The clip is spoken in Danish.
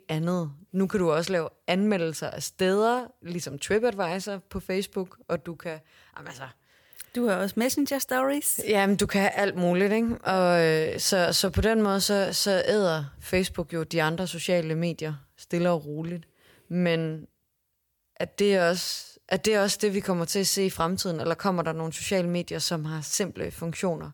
andet. Nu kan du også lave anmeldelser af steder, ligesom TripAdvisor på Facebook. Og du kan. Altså, du har også Messenger-stories? Jamen du kan have alt muligt, ikke? Og, øh, så, så på den måde så, så æder Facebook jo de andre sociale medier, stille og roligt. Men er det også, er det også det, vi kommer til at se i fremtiden, eller kommer der nogle sociale medier, som har simple funktioner?